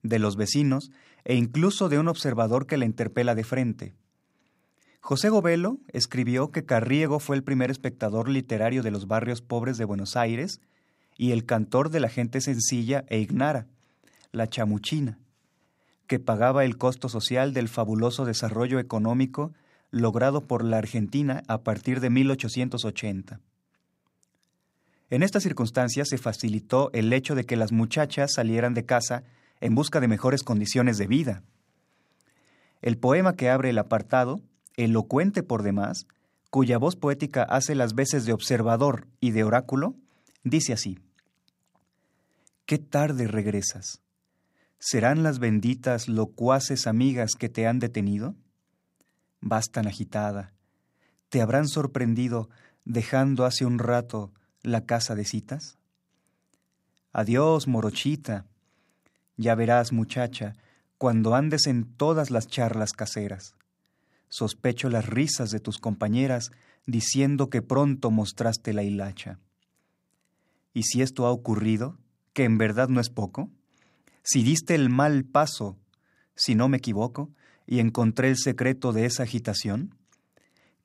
de los vecinos e incluso de un observador que la interpela de frente. José Gobelo escribió que Carriego fue el primer espectador literario de los barrios pobres de Buenos Aires y el cantor de la gente sencilla e ignara, la chamuchina que pagaba el costo social del fabuloso desarrollo económico logrado por la Argentina a partir de 1880. En estas circunstancias se facilitó el hecho de que las muchachas salieran de casa en busca de mejores condiciones de vida. El poema que abre el apartado, elocuente por demás, cuya voz poética hace las veces de observador y de oráculo, dice así, ¿Qué tarde regresas? serán las benditas locuaces amigas que te han detenido vas tan agitada te habrán sorprendido dejando hace un rato la casa de citas adiós morochita ya verás muchacha cuando andes en todas las charlas caseras sospecho las risas de tus compañeras diciendo que pronto mostraste la hilacha y si esto ha ocurrido que en verdad no es poco si diste el mal paso, si no me equivoco, y encontré el secreto de esa agitación,